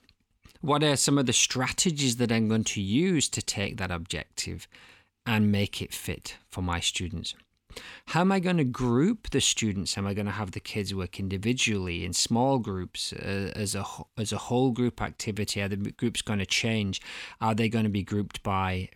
what are some of the strategies that i'm going to use to take that objective and make it fit for my students how am i going to group the students am i going to have the kids work individually in small groups uh, as a as a whole group activity are the groups going to change are they going to be grouped by